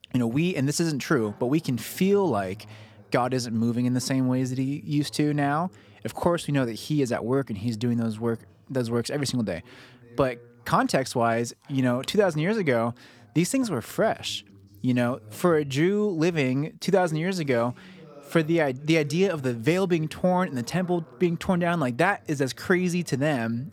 you know, we and this isn't true, but we can feel like God isn't moving in the same ways that he used to now. Of course, we know that he is at work and he's doing those work those works every single day, but. Context wise, you know, 2000 years ago, these things were fresh. You know, for a Jew living 2000 years ago, for the, the idea of the veil being torn and the temple being torn down, like that is as crazy to them